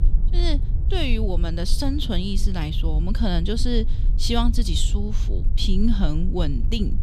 就是对于我们的生存意识来说，我们可能就是希望自己舒服、平衡、稳定